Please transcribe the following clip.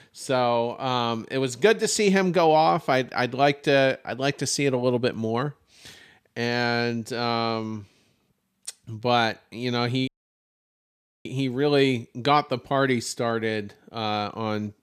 So um, it was good to see him go off. I'd, I'd like to I'd like to see it a little bit more. And um, but, you know, he he really got the party started uh, on